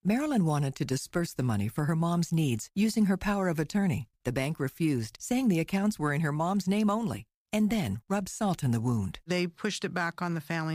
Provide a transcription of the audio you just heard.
marilyn wanted to disperse the money for her mom's needs using her power of attorney the bank refused, saying the accounts were in her mom's name only. And then, rub salt in the wound. They pushed it back on the family